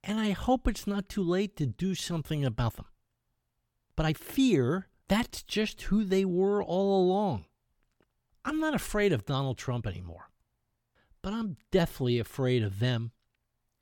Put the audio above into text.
And I hope it's not too late to do something about them. But I fear that's just who they were all along. I'm not afraid of Donald Trump anymore. But I'm definitely afraid of them,